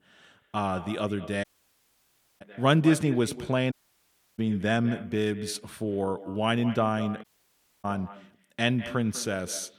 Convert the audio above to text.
uh, the other day that Run Disney was planning giving them bibs for Wine and Dine Marathon and princess